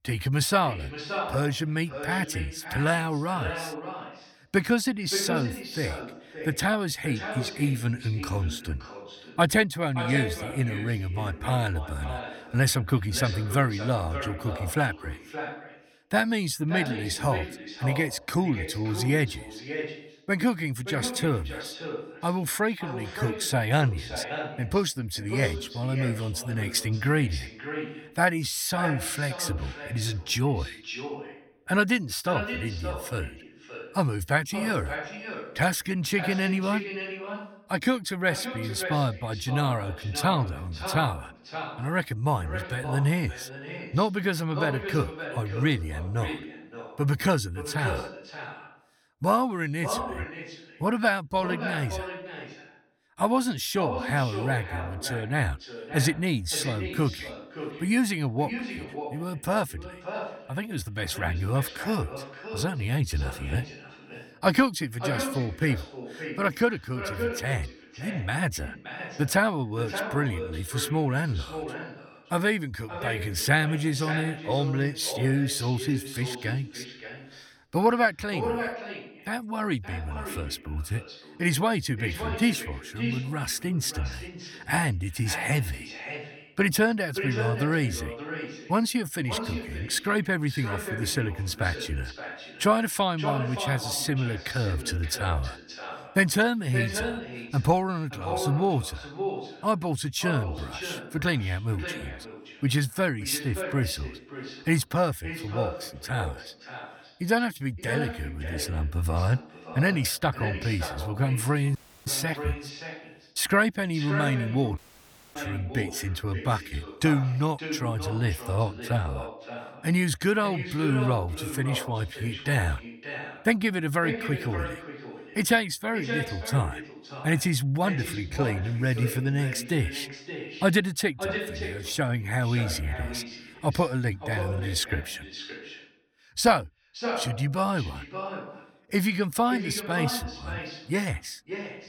tikka masala, Persian meat patties, Pilau rice. Because it is so thick, the tower's heat is even and constant. I tend to only use the inner ring of my pile of burner unless I'm cooking something very large or cooking flatbread. That means the middle is hot and it gets cooler towards the edges. When cooking for just two of us, I will frequently cook say onions then push them to the edge while I move on to the next ingredient. That is so flexible, it is a joy. And I didn't stop at Indian food. I moved back to Europe. Tuscan chicken, anyone? I cooked a recipe inspired by Gennaro Contaldo on the tower, and I reckon mine was better than his. Not because I'm a better cook, I really am not, but because of the tower. While we're in Italy, what about bolognese? I wasn't sure how a ragu would turn out, as it needs slow cooking, but using a wok lid, it worked perfectly. I think it was the best ragu I've cooked. I certainly ate enough of it. I cooked it for just four people. But I could have cooked it for ten. It didn't matter. The tower works brilliantly for small and large. I've even cooked bacon sandwiches on it, omelets, stews, sauces, fish cakes. But what about cleaning it? That worried me when I first bought it. It is way too big for a dishwasher and would rust instantly. And it is heavy. But it turned out to be rather easy. Once you have finished cooking, scrape everything off with a silicon spatula. Try to find one which has a similar curve to the tower. Then turn the heat up and pour on a glass of water. I bought a churn brush for cleaning out milk churns, which has very stiff bristles and is perfect for walks and towers. You don't have to be delicate with this lump of iron, and any stuck on pieces will come free in seconds. Scrape any remaining water and bits into a bucket. Do not try to lift the hot tower. And use good old blue roll to finish wiping it down. Then give it a very quick oiling. It takes very little time. And it is wonderfully clean and ready for the next dish. I did a TikTok video showing how easy it is. I'll put a link down in the description. So, should you buy one? If you can find the space for one, yes.